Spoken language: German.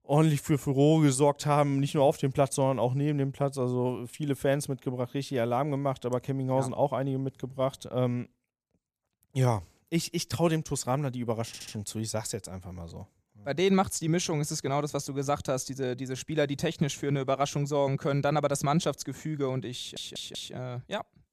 äh, ordentlich für Furore gesorgt haben, nicht nur auf dem Platz, sondern auch neben dem Platz. Also viele Fans mitgebracht, richtig Alarm gemacht, aber Kemminghausen ja. auch einige mitgebracht. Ähm, ja, ich, ich traue dem Tus die Überraschung zu, ich sag's jetzt einfach mal so. Bei denen macht es die Mischung, es ist genau das, was du gesagt hast. Diese, diese Spieler, die technisch für eine Überraschung sorgen können, dann aber das Mannschaftsgefüge und ich äh, ja,